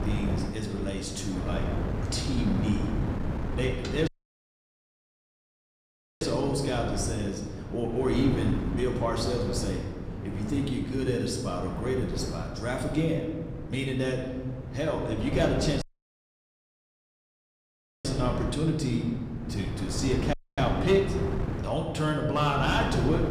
things as it relates to, like, team need. They, there's an old scout that says, or, or even Bill Parcells would say, if you think you're good at a spot or great at a spot, draft again, meaning that – hell if you got a chance and opportunity to to see a cow Pitts don't turn a blind eye to it